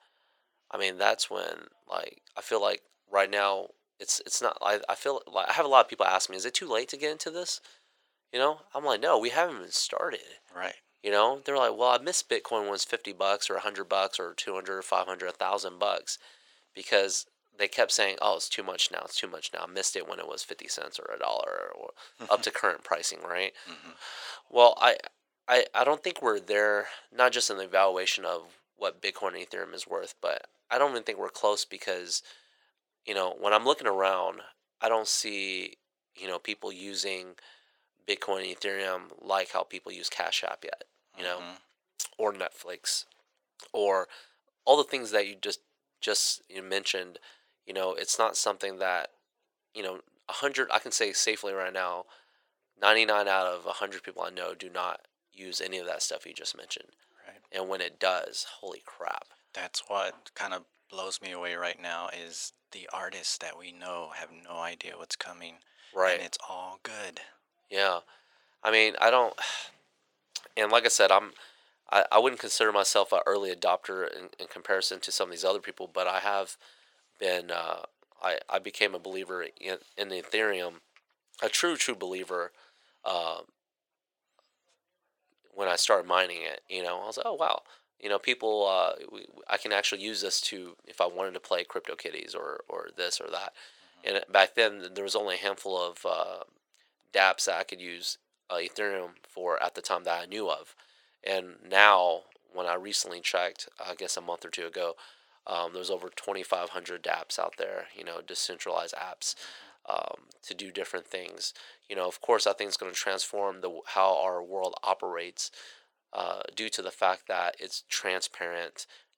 I mean, that's when like I feel like right now it's it's not I, I feel like I have a lot of people ask me, is it too late to get into this? You know? I'm like, no, we haven't even started. Right. You know, they're like, well, I missed Bitcoin when it was 50 bucks or 100 bucks or 200 or 500, 1,000 bucks because they kept saying, oh, it's too much now. It's too much now. I missed it when it was 50 cents or a dollar or up to current pricing, right? Mm-hmm. Well, I, I, I don't think we're there, not just in the evaluation of what Bitcoin and Ethereum is worth, but I don't even think we're close because, you know, when I'm looking around, I don't see, you know, people using Bitcoin and Ethereum like how people use Cash App yet. You know, mm-hmm. or Netflix, or all the things that you just just you mentioned. You know, it's not something that you know. A hundred, I can say safely right now, ninety-nine out of a hundred people I know do not use any of that stuff you just mentioned. Right, and when it does, holy crap! That's what kind of blows me away right now. Is the artists that we know have no idea what's coming. Right, and it's all good. Yeah, I mean, I don't. And like I said, I'm I, I wouldn't consider myself an early adopter in, in comparison to some of these other people, but I have been uh, I I became a believer in, in the Ethereum, a true true believer uh, when I started mining it. You know, I was like, oh wow, you know, people uh, we, I can actually use this to if I wanted to play CryptoKitties or or this or that. Mm-hmm. And back then, there was only a handful of uh, DApps that I could use ethereum for at the time that i knew of and now when i recently checked i guess a month or two ago um, there's over 2500 dapps out there you know decentralized apps mm-hmm. um, to do different things you know of course i think it's going to transform the how our world operates uh, due to the fact that it's transparent